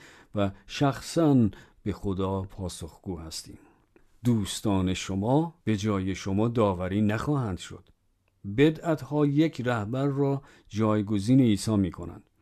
و شخصا به خدا پاسخگو هستیم دوستان شما به جای شما داوری نخواهند شد. بدعت ها یک رهبر را جایگزین عیسی می کنند.